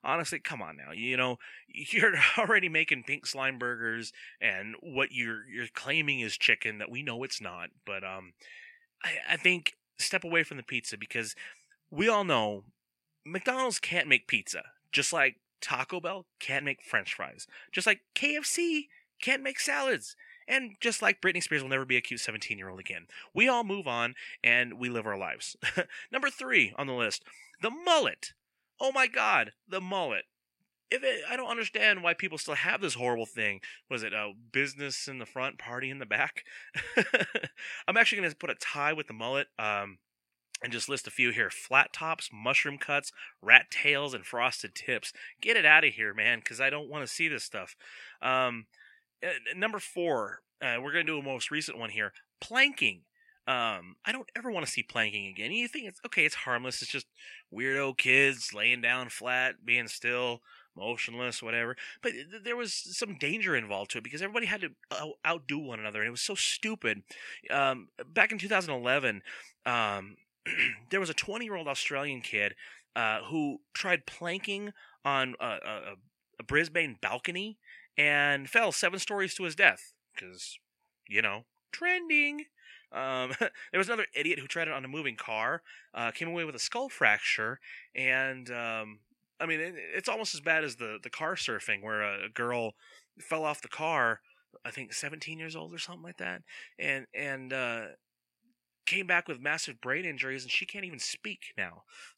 honestly, come on now, you know you're already making pink slime burgers, and what you're you're claiming is chicken—that we know it's not. But um, I, I think step away from the pizza because we all know McDonald's can't make pizza, just like Taco Bell can't make French fries, just like KFC can't make salads. And just like Britney Spears will never be a cute seventeen-year-old again, we all move on and we live our lives. Number three on the list: the mullet. Oh my God, the mullet! If it, I don't understand why people still have this horrible thing, was it a business in the front, party in the back? I'm actually gonna put a tie with the mullet, um, and just list a few here: flat tops, mushroom cuts, rat tails, and frosted tips. Get it out of here, man, because I don't want to see this stuff. Um, uh, number four, uh, we're going to do a most recent one here planking. Um, I don't ever want to see planking again. You think it's okay, it's harmless. It's just weirdo kids laying down flat, being still, motionless, whatever. But th- there was some danger involved to it because everybody had to out- outdo one another, and it was so stupid. Um, back in 2011, um, there was a 20 year old Australian kid uh, who tried planking on a, a, a Brisbane balcony. And fell seven stories to his death, cause you know, trending. Um, there was another idiot who tried it on a moving car, uh, came away with a skull fracture, and um, I mean, it's almost as bad as the the car surfing where a girl fell off the car, I think seventeen years old or something like that, and and uh, came back with massive brain injuries, and she can't even speak now.